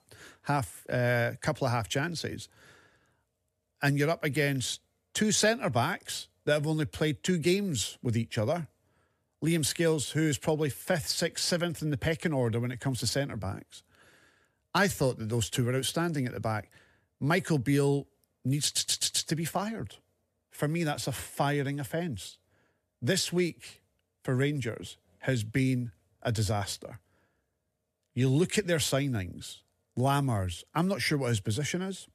half a uh, couple of half chances and you're up against two center backs that have only played two games with each other Liam Scales, who is probably fifth, sixth, seventh in the pecking order when it comes to centre backs. I thought that those two were outstanding at the back. Michael Beale needs to be fired. For me, that's a firing offence. This week for Rangers has been a disaster. You look at their signings Lammers, I'm not sure what his position is.